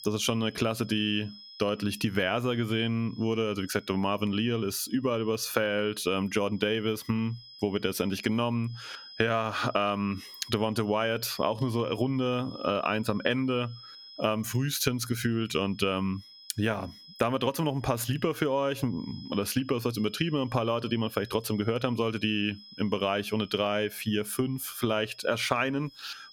Das ist schon eine Klasse, die deutlich diverser gesehen wurde. Also, wie gesagt, Marvin Leal ist überall übers Feld. Ähm, Jordan Davis, hm, wo wird er endlich genommen? Ja, ähm, Devonta Wyatt, auch nur so eine Runde 1 äh, am Ende, ähm, frühestens gefühlt. Und ähm, ja, da haben wir trotzdem noch ein paar Sleeper für euch. Oder Sleeper ist etwas übertrieben, ein paar Leute, die man vielleicht trotzdem gehört haben sollte, die im Bereich ohne 3, 4, 5 vielleicht erscheinen.